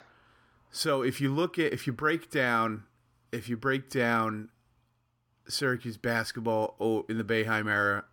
so if you look at if you break down if you break down syracuse basketball o in the bay era